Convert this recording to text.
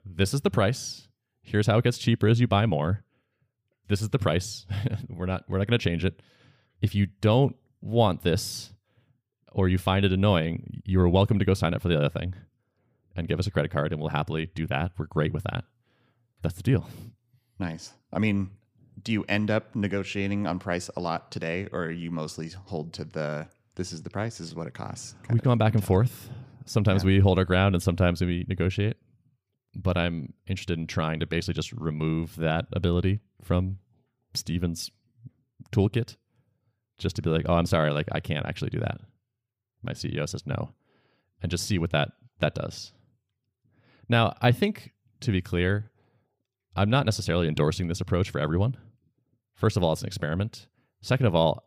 this is the price here's how it gets cheaper as you buy more this is the price we're not we're not going to change it if you don't want this or you find it annoying you're welcome to go sign up for the other thing and give us a credit card and we'll happily do that we're great with that that's the deal nice i mean do you end up negotiating on price a lot today or are you mostly hold to the this is the price this is what it costs we've of. gone back and forth sometimes yeah. we hold our ground and sometimes we negotiate but i'm interested in trying to basically just remove that ability from steven's toolkit just to be like oh i'm sorry like i can't actually do that my ceo says no and just see what that that does now i think to be clear i'm not necessarily endorsing this approach for everyone first of all it's an experiment second of all